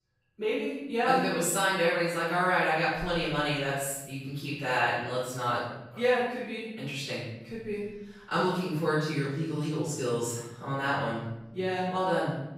Maybe, yeah. Like if it was signed over, and he's like, "All right, I got plenty of money. That's you can keep that, and let's not." Yeah, could be interesting. Could be. I'm looking forward to your legal legal skills on that one. Yeah, well done.